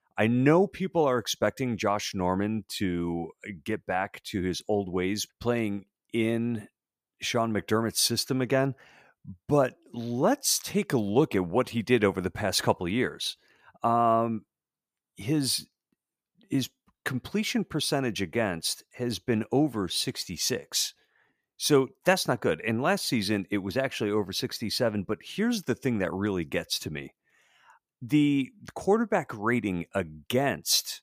I know people are expecting Josh Norman to get back to his old ways playing in Sean McDermott's system again but let's take a look at what he did over the past couple of years um, his, his completion percentage against has been over 66 so that's not good and last season it was actually over 67 but here's the thing that really gets to me the quarterback rating against